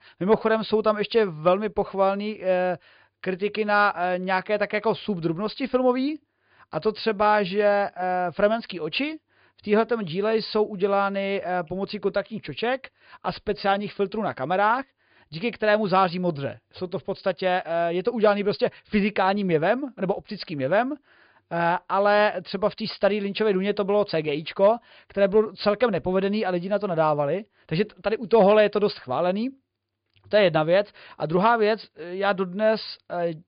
Mimochodem jsou tam ještě velmi pochválný... Uh, Kritiky na nějaké tak jako subdrobnosti filmové, a to třeba, že fremenský oči v týhletém díle jsou udělány pomocí kontaktních čoček a speciálních filtrů na kamerách, díky kterému září modře. Jsou to v podstatě je to udělané prostě fyzikálním jevem nebo optickým jevem. Ale třeba v té staré linčové duně to bylo CGI, které bylo celkem nepovedené a lidi na to nadávali, takže tady u tohohle je to dost chválený to je jedna věc. A druhá věc, já dodnes